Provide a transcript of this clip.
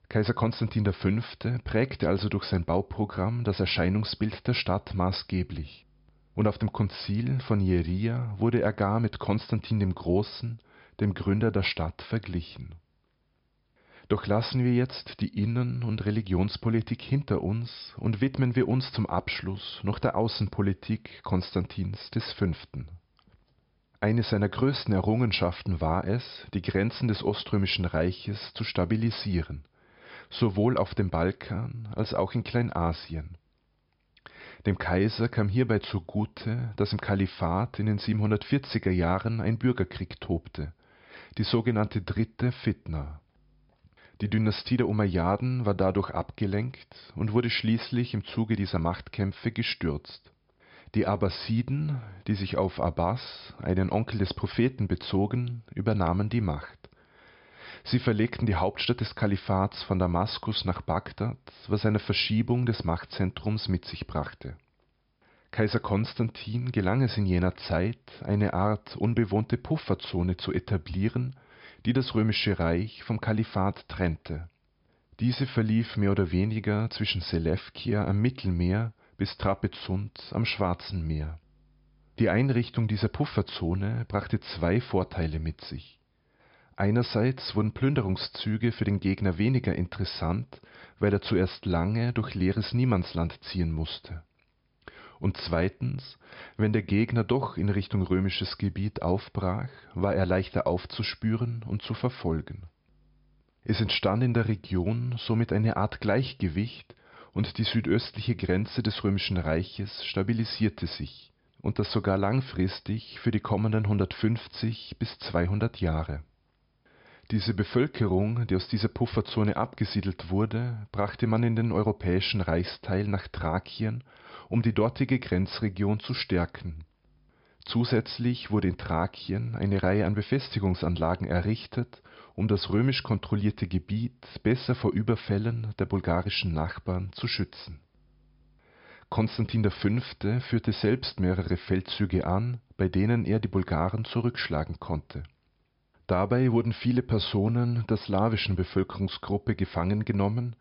Kaiser Konstantin V. prägte also durch sein Bauprogramm das Erscheinungsbild der Stadt maßgeblich. Und auf dem Konzil von Jeria wurde er gar mit Konstantin dem Großen, dem Gründer der Stadt, verglichen. Doch lassen wir jetzt die Innen- und Religionspolitik hinter uns und widmen wir uns zum Abschluss noch der Außenpolitik Konstantins des Fünften. Eine seiner größten Errungenschaften war es, die Grenzen des Oströmischen Reiches zu stabilisieren, sowohl auf dem Balkan als auch in Kleinasien. Dem Kaiser kam hierbei zugute, dass im Kalifat in den 740er Jahren ein Bürgerkrieg tobte, die sogenannte Dritte Fitna. Die Dynastie der Umayyaden war dadurch abgelenkt und wurde schließlich im Zuge dieser Machtkämpfe gestürzt. Die Abbasiden, die sich auf Abbas, einen Onkel des Propheten, bezogen, übernahmen die Macht. Sie verlegten die Hauptstadt des Kalifats von Damaskus nach Bagdad, was eine Verschiebung des Machtzentrums mit sich brachte. Kaiser Konstantin gelang es in jener Zeit, eine Art unbewohnte Pufferzone zu etablieren, die das römische Reich vom Kalifat trennte. Diese verlief mehr oder weniger zwischen Selefkia am Mittelmeer bis Trapezunt am Schwarzen Meer. Die Einrichtung dieser Pufferzone brachte zwei Vorteile mit sich. Einerseits wurden Plünderungszüge für den Gegner weniger interessant, weil er zuerst lange durch leeres Niemandsland ziehen musste. Und zweitens, wenn der Gegner doch in Richtung römisches Gebiet aufbrach, war er leichter aufzuspüren und zu verfolgen. Es entstand in der Region somit eine Art Gleichgewicht und die südöstliche Grenze des römischen Reiches stabilisierte sich, und das sogar langfristig für die kommenden 150 bis 200 Jahre. Diese Bevölkerung, die aus dieser Pufferzone abgesiedelt wurde, brachte man in den europäischen Reichsteil nach Thrakien, um die dortige Grenzregion zu stärken. Zusätzlich wurde in Thrakien eine Reihe an Befestigungsanlagen errichtet, um das römisch kontrollierte Gebiet besser vor Überfällen der bulgarischen Nachbarn zu schützen. Konstantin V. führte selbst mehrere Feldzüge an, bei denen er die Bulgaren zurückschlagen konnte. Dabei wurden viele Personen der slawischen Bevölkerungsgruppe gefangen genommen,